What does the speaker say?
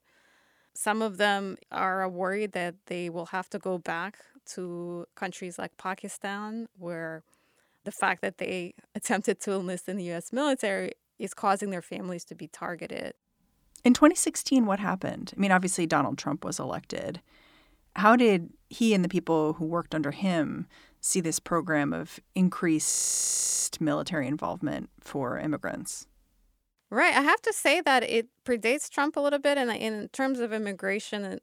Some of them are worried that they will have to go back to countries like Pakistan, where the fact that they attempted to enlist in the US military is causing their families to be targeted. In 2016, what happened? I mean, obviously, Donald Trump was elected. How did he and the people who worked under him see this program of increased military involvement for immigrants? Right. I have to say that it predates Trump a little bit. And in terms of immigration